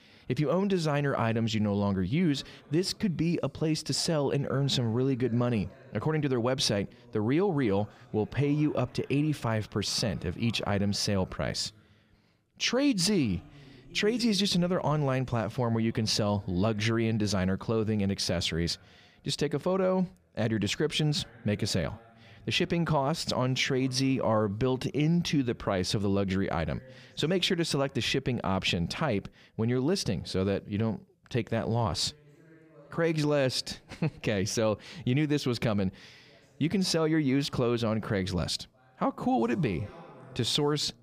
If you own designer items you no longer use, this could be a place to sell and earn some really good money. According to their website, The Real Real will pay you up to 85% of each item's sale price. TradeZ. TradeZ is just another online platform where you can sell luxury and designer clothing and accessories. Just take a photo, add your descriptions, make a sale. The shipping costs on TradeZ are built into the price of the luxury item. So make sure to select the shipping option type when you're listing so that you don't take that loss. Craigslist. Okay, so you knew this was coming. You can sell your used clothes on Craigslist. How cool would it be to source